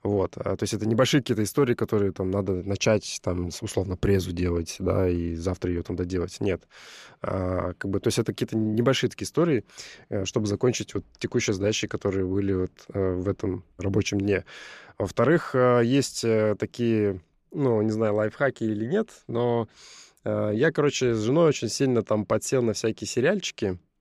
Вот. А, то есть это небольшие какие-то истории, которые там надо начать, там, условно, презу делать, да, да и завтра ее там доделать. Нет. А, как бы, то есть это какие-то небольшие такие истории, чтобы закончить вот текущие задачи, которые были вот в этом рабочем дне. Во-вторых, есть такие, ну, не знаю, лайфхаки или нет, но я, короче, с женой очень сильно там подсел на всякие сериальчики.